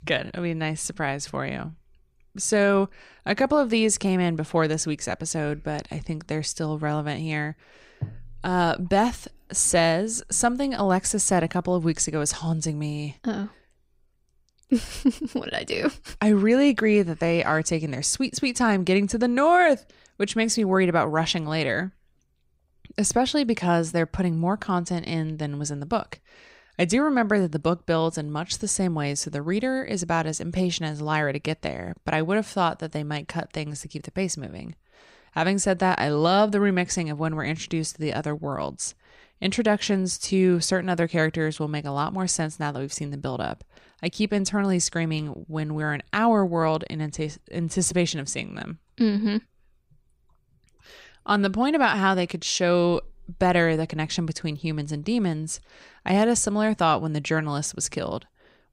good it'll be a nice surprise for you so a couple of these came in before this week's episode but i think they're still relevant here uh beth says something alexa said a couple of weeks ago is haunting me. oh. what did I do? I really agree that they are taking their sweet, sweet time getting to the north, which makes me worried about rushing later. Especially because they're putting more content in than was in the book. I do remember that the book builds in much the same way, so the reader is about as impatient as Lyra to get there, but I would have thought that they might cut things to keep the pace moving. Having said that, I love the remixing of when we're introduced to the other worlds. Introductions to certain other characters will make a lot more sense now that we've seen the build up. I keep internally screaming when we're in our world in ante- anticipation of seeing them. Mm-hmm. On the point about how they could show better the connection between humans and demons, I had a similar thought when the journalist was killed.